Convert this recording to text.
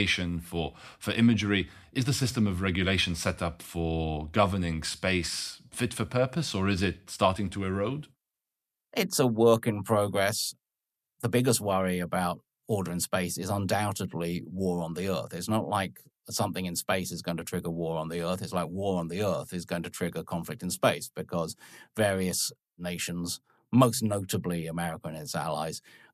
for for imagery, is the system of regulation set up for governing space fit for purpose or is it starting to erode? It's a work in progress. The biggest worry about order in space is undoubtedly war on the earth. It's not like something in space is going to trigger war on the earth. It's like war on the earth is going to trigger conflict in space because various nations most notably america and its allies